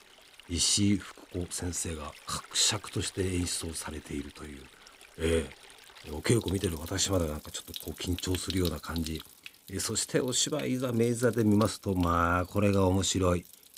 。石井福子先生が、格尺として演奏されているという。えー、お稽古見てる私までなんかちょっとこう、緊張するような感じ。えー、そして、お芝居座名座で見ますと、まあ、これが面白い